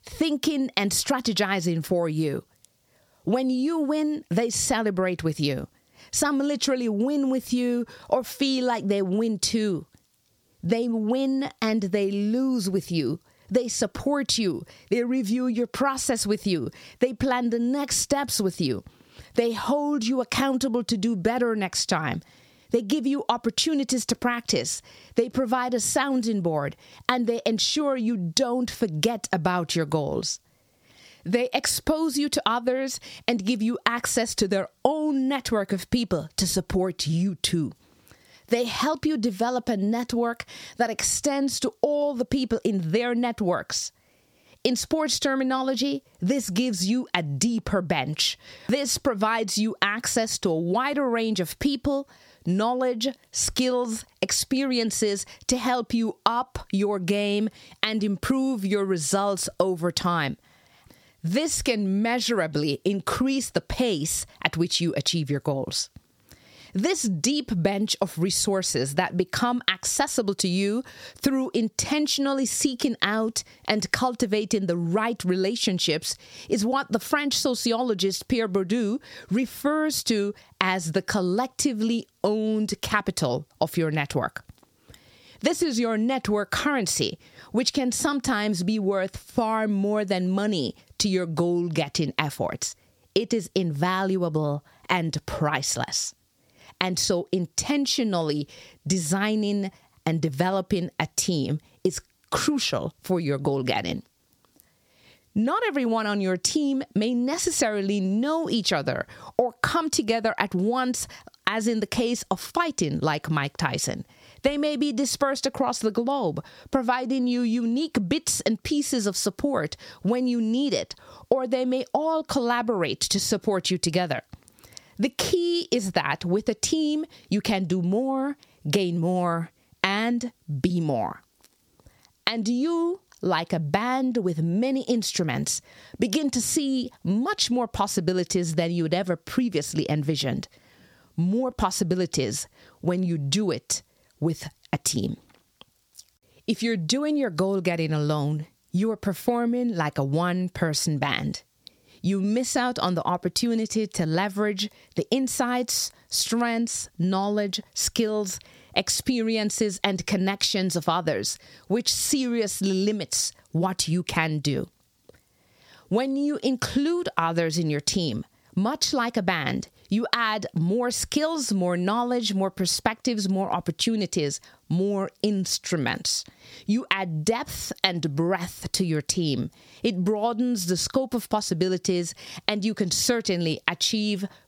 thinking and strategizing for you. When you win, they celebrate with you. Some literally win with you or feel like they win too. They win and they lose with you. They support you. They review your process with you. They plan the next steps with you. They hold you accountable to do better next time. They give you opportunities to practice, they provide a sounding board, and they ensure you don't forget about your goals. They expose you to others and give you access to their own network of people to support you too. They help you develop a network that extends to all the people in their networks. In sports terminology, this gives you a deeper bench. This provides you access to a wider range of people. Knowledge, skills, experiences to help you up your game and improve your results over time. This can measurably increase the pace at which you achieve your goals. This deep bench of resources that become accessible to you through intentionally seeking out and cultivating the right relationships is what the French sociologist Pierre Bourdieu refers to as the collectively owned capital of your network. This is your network currency, which can sometimes be worth far more than money to your goal getting efforts. It is invaluable and priceless. And so, intentionally designing and developing a team is crucial for your goal getting. Not everyone on your team may necessarily know each other or come together at once, as in the case of fighting, like Mike Tyson. They may be dispersed across the globe, providing you unique bits and pieces of support when you need it, or they may all collaborate to support you together. The key is that with a team, you can do more, gain more, and be more. And you, like a band with many instruments, begin to see much more possibilities than you'd ever previously envisioned. More possibilities when you do it with a team. If you're doing your goal getting alone, you are performing like a one person band. You miss out on the opportunity to leverage. The insights, strengths, knowledge, skills, experiences, and connections of others, which seriously limits what you can do. When you include others in your team, much like a band, you add more skills, more knowledge, more perspectives, more opportunities, more instruments. You add depth and breadth to your team. It broadens the scope of possibilities, and you can certainly achieve